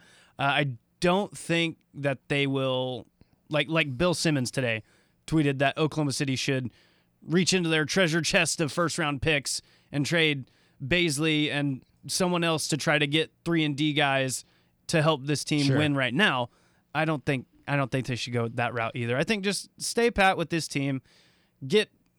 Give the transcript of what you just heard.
Uh, I don't think that they will like like Bill Simmons today tweeted that Oklahoma City should reach into their treasure chest of first round picks and trade Baisley and someone else to try to get three and D guys to help this team sure. win right now. I don't think I don't think they should go that route either I think just stay pat with this team get